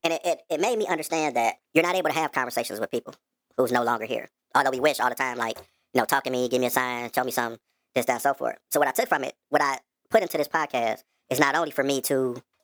And it it, it made me understand that you're not able to have conversations with people. Who's no longer here? Although we wish all the time, like, you know, talk to me, give me a sign, show me something, this, that, and so forth. So, what I took from it, what I put into this podcast is not only for me to